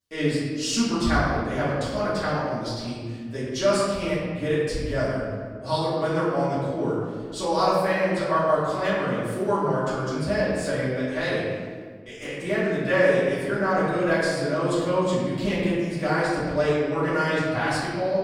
is super talented. They have a ton of talent on this team. They just can't get it together while they're, when they're on the court. So a lot of fans are are clamoring for Mark Turgeon's head, saying that hey, at the end of the day, if you're not a good X's and O's coach and you can't get these guys to play organized basketball,